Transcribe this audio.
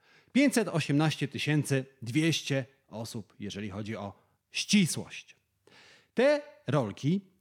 518 200 osób, jeżeli chodzi o ścisłość. Te rolki